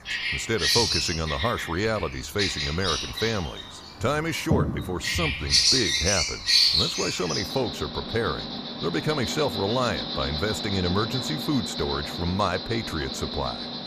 instead of focusing on the harsh realities facing American families. Time is short before something big happens, and that's why so many folks are preparing. They're becoming self reliant by investing in emergency food storage from My Patriot Supply.